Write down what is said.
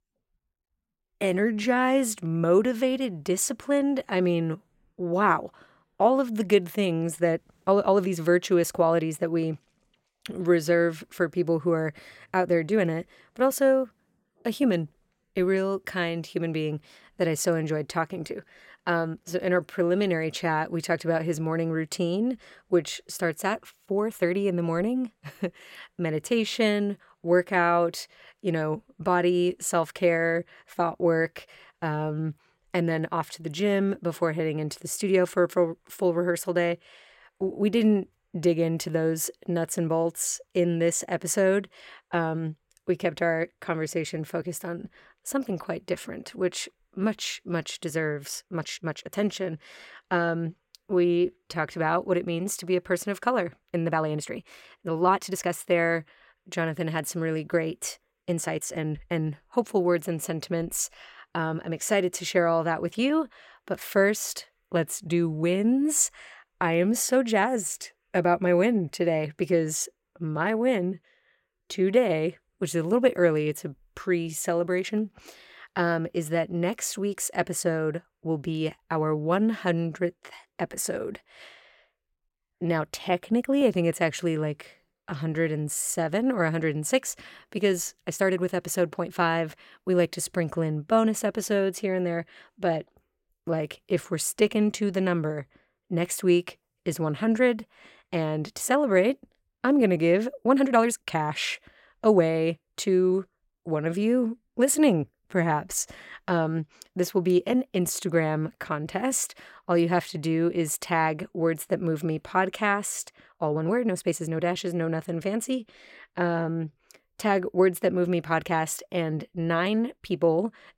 energized, motivated, disciplined. I mean, wow. All of the good things that, all, all of these virtuous qualities that we reserve for people who are out there doing it, but also a human, a real kind human being that I so enjoyed talking to. Um, so in our preliminary chat we talked about his morning routine which starts at 4.30 in the morning meditation workout you know body self-care thought work um, and then off to the gym before heading into the studio for a full rehearsal day we didn't dig into those nuts and bolts in this episode um, we kept our conversation focused on something quite different which much, much deserves much, much attention. Um, we talked about what it means to be a person of color in the ballet industry. There's a lot to discuss there. Jonathan had some really great insights and, and hopeful words and sentiments. Um, I'm excited to share all that with you. But first, let's do wins. I am so jazzed about my win today because my win today, which is a little bit early, it's a pre celebration. Um, is that next week's episode will be our 100th episode? Now, technically, I think it's actually like 107 or 106 because I started with episode 0. 0.5. We like to sprinkle in bonus episodes here and there, but like if we're sticking to the number, next week is 100. And to celebrate, I'm gonna give $100 cash away to one of you. Listening, perhaps. Um, this will be an Instagram contest. All you have to do is tag words that move me podcast, all one word, no spaces, no dashes, no nothing fancy. Um, tag words that move me podcast and nine people